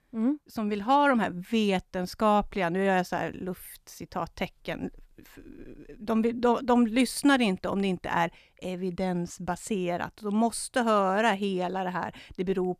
som vill ha de här vetenskapliga, nu gör jag så här luftcitat-tecken, de, de, de lyssnar inte om det inte är evidensbaserat, de måste höra hela det här, det beror